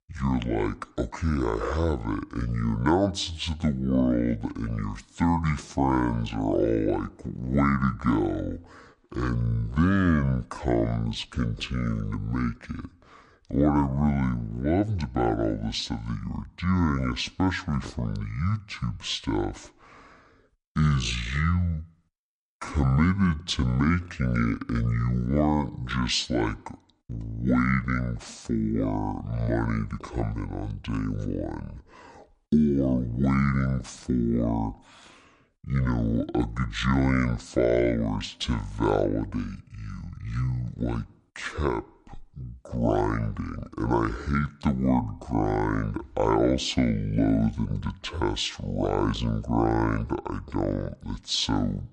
you're like, okay, I have it. And you announce it to the world, and your 30 friends are all like, way to go. And then comes continuing to make it. And what I really loved about all the stuff that you were doing, especially from the YouTube stuff, is you committed to making it and you weren't just like waiting for money to come in on day one or waiting for, you know, a gajillion followers to validate you. You like kept grinding. And I hate the word grind. I also loathe and detest Rise and Grind, I don't, it's so